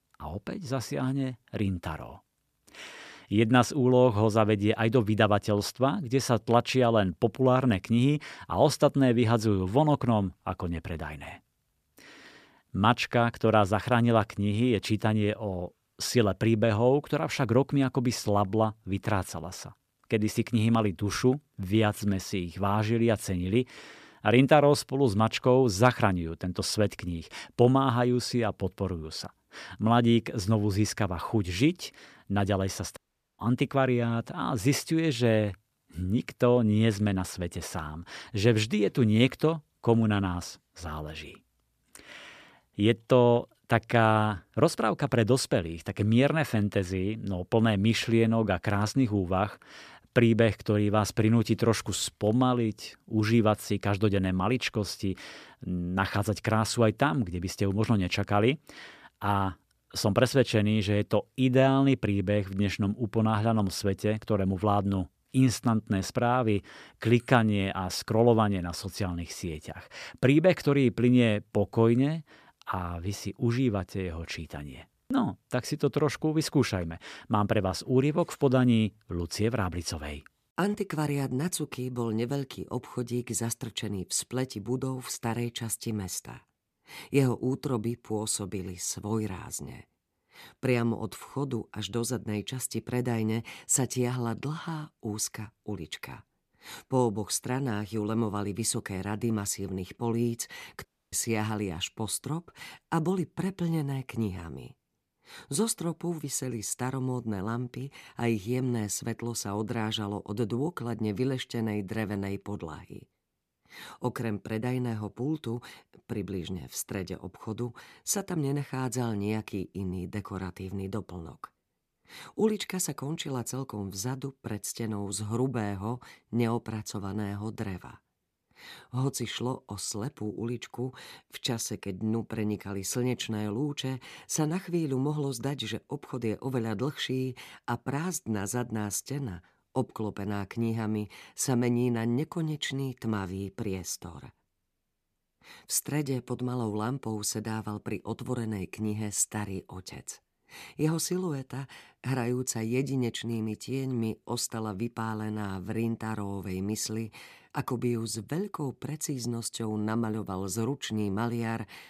a opäť zasiahne Rintaro. Jedna z úloh ho zavedie aj do vydavateľstva, kde sa tlačia len populárne knihy a ostatné vyhadzujú von oknom ako nepredajné. Mačka, ktorá zachránila knihy, je čítanie o sile príbehov, ktorá však rokmi akoby slabla, vytrácala sa. Kedy si knihy mali dušu, viac sme si ich vážili a cenili Rintaro spolu s Mačkou zachraňujú tento svet kníh, pomáhajú si a podporujú sa. Mladík znovu získava chuť žiť, Naďalej sa stará antikvariát a zistuje, že nikto nie sme na svete sám. Že vždy je tu niekto, komu na nás záleží. Je to taká rozprávka pre dospelých, také mierne fantasy, no plné myšlienok a krásnych úvah, príbeh, ktorý vás prinúti trošku spomaliť, užívať si každodenné maličkosti, nachádzať krásu aj tam, kde by ste ju možno nečakali. A som presvedčený, že je to ideálny príbeh v dnešnom uponáhľanom svete, ktorému vládnu instantné správy, klikanie a scrollovanie na sociálnych sieťach. Príbeh, ktorý plinie pokojne a vy si užívate jeho čítanie. No, tak si to trošku vyskúšajme. Mám pre vás úryvok v podaní Lucie Vráblicovej. Antikvariát Nacuky bol neveľký obchodík zastrčený v spleti budov v starej časti mesta. Jeho útroby pôsobili svojrázne. Priamo od vchodu až do zadnej časti predajne sa tiahla dlhá úzka ulička. Po oboch stranách ju lemovali vysoké rady masívnych políc, ktoré siahali až po strop a boli preplnené knihami. Zo stropu vyseli staromódne lampy a ich jemné svetlo sa odrážalo od dôkladne vyleštenej drevenej podlahy. Okrem predajného pultu, približne v strede obchodu, sa tam nenachádzal nejaký iný dekoratívny doplnok. Ulička sa končila celkom vzadu pred stenou z hrubého, neopracovaného dreva. Hoci šlo o slepú uličku, v čase, keď dnu prenikali slnečné lúče, sa na chvíľu mohlo zdať, že obchod je oveľa dlhší a prázdna zadná stena obklopená knihami, sa mení na nekonečný tmavý priestor. V strede pod malou lampou se dával pri otvorenej knihe starý otec. Jeho silueta, hrajúca jedinečnými tieňmi, ostala vypálená v rintárovej mysli, ako by ju s veľkou precíznosťou namaľoval zručný maliar